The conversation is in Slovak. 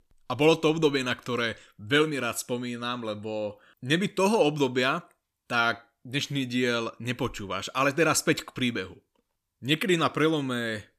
A bolo to obdobie, na ktoré veľmi rád spomínam, lebo neby toho obdobia, tak dnešný diel nepočúvaš. Ale teraz späť k príbehu. Niekedy na prelome